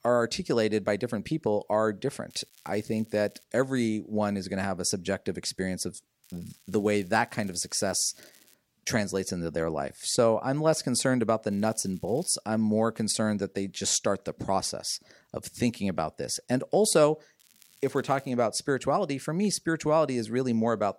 are articulated by different people are different. I think that everyone is going to have a subjective experience of th- the way that kind of success translates into their life. So I'm less concerned about the nuts and bolts. I'm more concerned that they just start the process of thinking about this. And also, if we're talking about spirituality, for me, spirituality is really more about